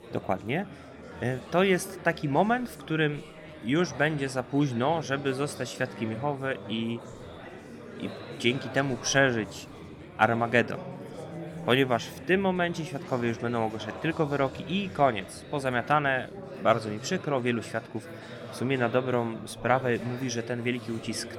Dokładnie. To jest taki moment, w którym już będzie za późno, żeby zostać świadkiem Jehowy i, i dzięki temu przeżyć. Armagedon, ponieważ w tym momencie świadkowie już będą ogłaszać tylko wyroki, i koniec. Pozamiatane bardzo mi przykro. Wielu świadków w sumie na dobrą sprawę mówi, że ten wielki ucisk